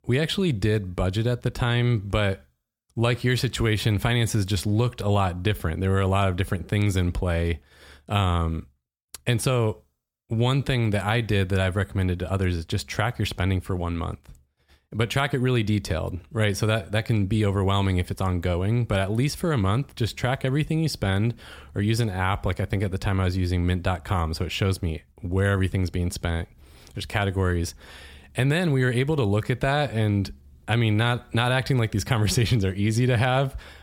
We actually did budget at the time, but like your situation, finances just looked a lot different. There were a lot of different things in play, um, and so one thing that I did that I've recommended to others is just track your spending for one month, but track it really detailed, right? So that that can be overwhelming if it's ongoing, but at least for a month, just track everything you spend, or use an app like I think at the time I was using Mint.com. So it shows me where everything's being spent. There's categories. And then we were able to look at that, and I mean, not not acting like these conversations are easy to have,